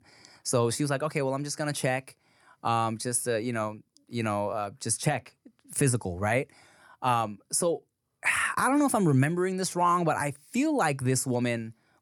So she was like, okay, well, I'm just gonna check, um, just to you know. You know, uh, just check physical, right? Um, so, I don't know if I'm remembering this wrong, but I feel like this woman